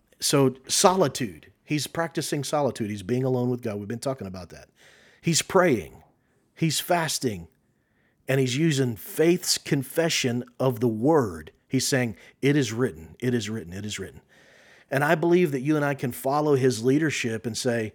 so solitude He's practicing solitude. He's being alone with God. We've been talking about that. He's praying. He's fasting. And he's using faith's confession of the word. He's saying, It is written. It is written. It is written. And I believe that you and I can follow his leadership and say,